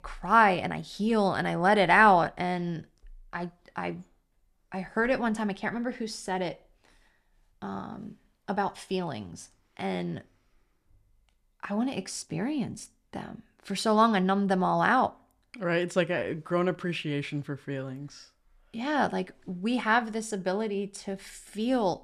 cry and I heal and I let it out. And I, I, I heard it one time. I can't remember who said it. Um, about feelings, and I want to experience them for so long. I numbed them all out. Right. It's like a grown appreciation for feelings. Yeah. Like we have this ability to feel